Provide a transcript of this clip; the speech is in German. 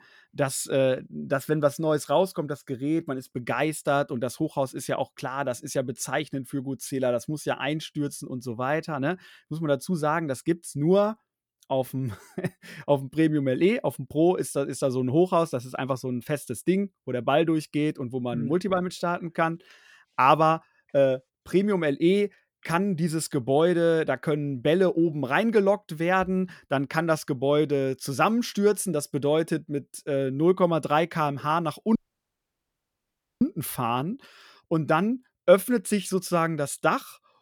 dass, äh, dass wenn was Neues rauskommt, das Gerät, man ist begeistert und das Hochhaus ist ja auch klar, das ist ja bezeichnend für Godzilla, das muss ja einstürzen und so weiter. Ne? Muss man dazu sagen, das gibt es nur. Auf dem, auf dem Premium LE, auf dem Pro ist da, ist da so ein Hochhaus, das ist einfach so ein festes Ding, wo der Ball durchgeht und wo man Multiball mit starten kann. Aber äh, Premium LE kann dieses Gebäude, da können Bälle oben reingelockt werden, dann kann das Gebäude zusammenstürzen, das bedeutet mit äh, 0,3 kmh nach unten fahren. Und dann öffnet sich sozusagen das Dach